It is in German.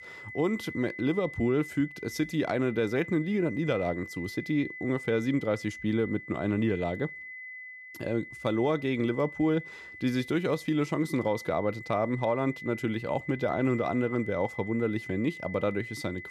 Und mit Liverpool fügt City eine der seltenen Liga-Niederlagen zu. City ungefähr 37 Spiele mit nur einer Niederlage. Äh, verlor gegen Liverpool, die sich durchaus viele Chancen rausgearbeitet haben. Haaland natürlich auch mit der einen oder anderen wäre auch verwunderlich, wenn nicht, aber dadurch ist seine